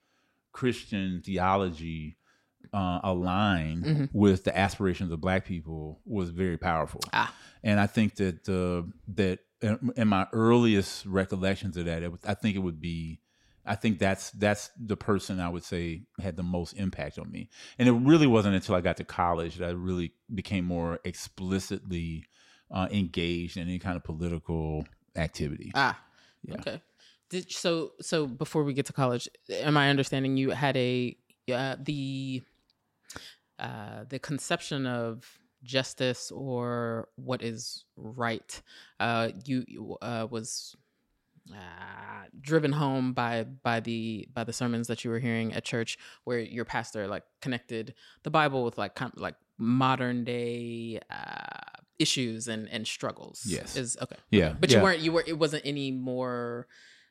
Christian theology uh align mm-hmm. with the aspirations of Black people was very powerful. Ah. And I think that uh, that in, in my earliest recollections of that, it, I think it would be. I think that's that's the person I would say had the most impact on me. And it really wasn't until I got to college that I really became more explicitly uh, engaged in any kind of political activity. Ah, yeah. okay. Did you, so, so before we get to college, am I understanding you had a uh, the uh, the conception of justice or what is right? Uh, you uh, was uh driven home by by the by the sermons that you were hearing at church where your pastor like connected the Bible with like com- like modern day uh issues and and struggles. Yes. Is okay yeah. But you yeah. weren't you were it wasn't any more